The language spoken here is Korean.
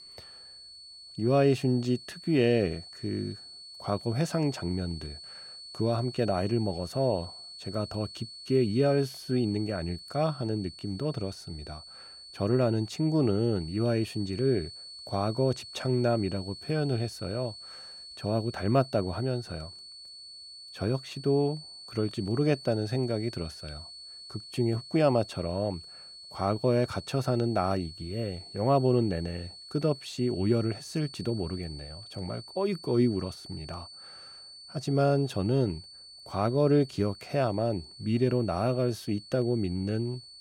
유아이 슌지 특유의 그 과거 회상 장면들 그와 함께 나이를 먹어서 제가 더 깊게 이해할 수 있는 게 아닐까 하는 느낌도 들었습니다. 저를 아는 친구는 이화의 순지를 과거 집착남이라고 표현을 했어요. 저하고 닮았다고 하면서요. 저 역시도 그럴지 모르겠다는 생각이 들었어요. 극중의 후쿠야마처럼 과거에 갇혀 사는 나이기에 영화 보는 내내 끝없이 오열을 했을지도 모르겠네요. 정말 꺼이꺼이 울었습니다. 하지만 저는 과거를 기억해야만 미래로 나아갈 수 있다고 믿는